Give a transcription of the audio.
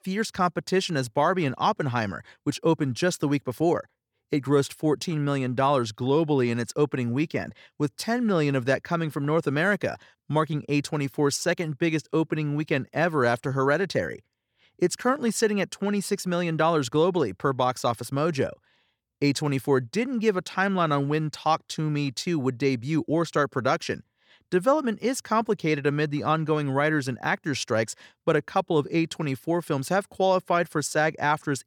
fierce competition as Barbie and Oppenheimer, which opened just the week before. It grossed $14 million globally in its opening weekend, with $10 million of that coming from North America, marking A24's second biggest opening weekend ever after Hereditary. It's currently sitting at $26 million globally per box office mojo. A24 didn't give a timeline on when Talk To Me 2 would debut or start production. Development is complicated amid the ongoing writers' and actors' strikes, but a couple of A24 films have qualified for SAG AFTER's